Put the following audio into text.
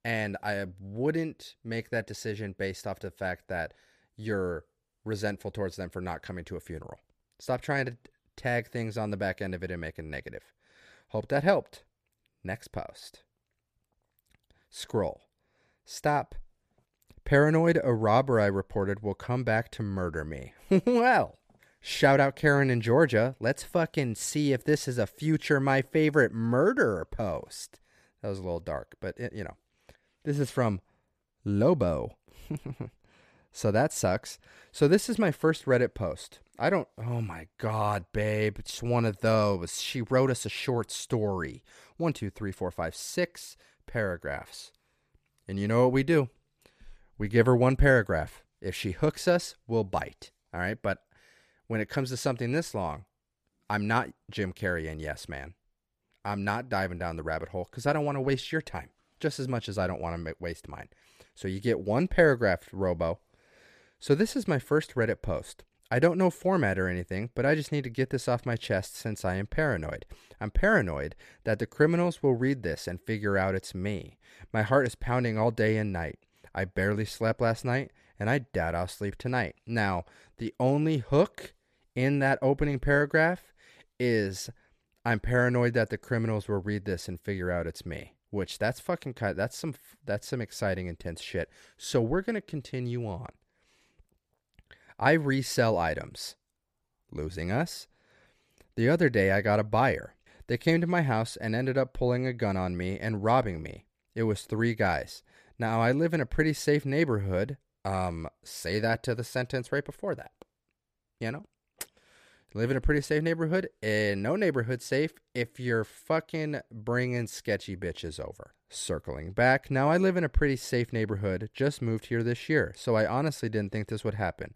and I wouldn't make that decision based off the fact that you're resentful towards them for not coming to a funeral. Stop trying to tag things on the back end of it and make it negative. Hope that helped. Next post. Scroll. Stop. Paranoid, a robber I reported will come back to murder me. well, shout out Karen in Georgia. Let's fucking see if this is a future, my favorite Murderer post. That was a little dark, but it, you know. This is from Lobo. so that sucks. So this is my first Reddit post. I don't, oh my God, babe. It's one of those. She wrote us a short story. One, two, three, four, five, six. Paragraphs. And you know what we do? We give her one paragraph. If she hooks us, we'll bite. All right. But when it comes to something this long, I'm not Jim Carrey and Yes Man. I'm not diving down the rabbit hole because I don't want to waste your time just as much as I don't want to waste mine. So you get one paragraph, Robo. So this is my first Reddit post. I don't know format or anything, but I just need to get this off my chest since I am paranoid. I'm paranoid that the criminals will read this and figure out it's me. My heart is pounding all day and night. I barely slept last night and I doubt I'll sleep tonight. Now, the only hook in that opening paragraph is I'm paranoid that the criminals will read this and figure out it's me, which that's fucking kind of, that's some that's some exciting intense shit. So we're going to continue on I resell items. Losing us? The other day I got a buyer. They came to my house and ended up pulling a gun on me and robbing me. It was three guys. Now I live in a pretty safe neighborhood. Um, say that to the sentence right before that. You know? live in a pretty safe neighborhood and eh, no neighborhood safe if you're fucking bringing sketchy bitches over circling back now i live in a pretty safe neighborhood just moved here this year so i honestly didn't think this would happen